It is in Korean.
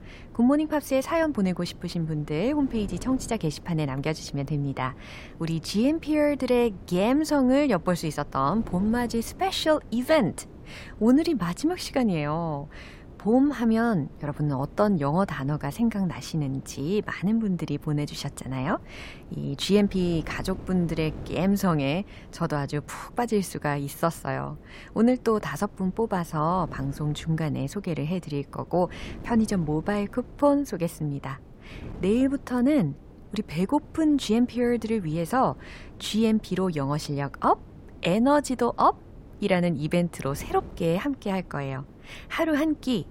굿모닝 팝스에 사연 보내고 싶으신 분들 홈페이지 청취자 게시판에 남겨주시면 됩니다. 우리 GMPR들의 게임성을 엿볼 수 있었던 봄맞이 스페셜 이벤트 오늘이 마지막 시간이에요. 봄 하면 여러분은 어떤 영어 단어가 생각나시는지 많은 분들이 보내주셨잖아요. 이 GMP 가족분들의 깸성에 저도 아주 푹 빠질 수가 있었어요. 오늘 또 다섯 분 뽑아서 방송 중간에 소개를 해드릴 거고 편의점 모바일 쿠폰 소개했습니다. 내일부터는 우리 배고픈 GMP러들을 위해서 GMP로 영어 실력 업, 에너지도 업이라는 이벤트로 새롭게 함께 할 거예요. 하루 한끼